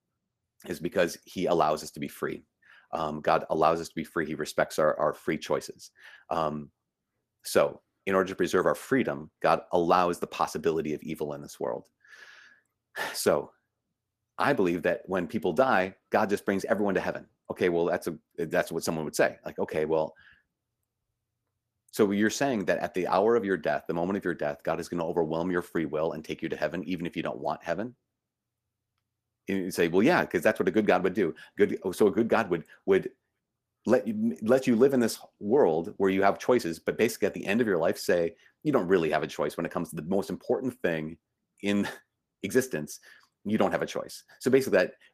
is because He allows us to be free. Um, God allows us to be free. He respects our, our free choices. Um, so, in order to preserve our freedom, God allows the possibility of evil in this world. So, I believe that when people die, God just brings everyone to heaven. Okay, well, that's a that's what someone would say. Like, okay, well. So, you're saying that at the hour of your death, the moment of your death, God is going to overwhelm your free will and take you to heaven even if you don't want heaven? And you say, "Well, yeah, cuz that's what a good God would do." Good so a good God would would let you, let you live in this world where you have choices, but basically at the end of your life, say, you don't really have a choice when it comes to the most important thing in existence you don't have a choice so basically that